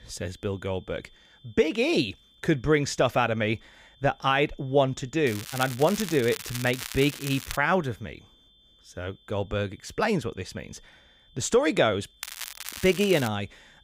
says Bill Goldberg. "Big E could bring stuff out of me that I'd want to do and I'd want to do it to make Big E proud of me." So, Goldberg explains what this means. The story goes Big E and I,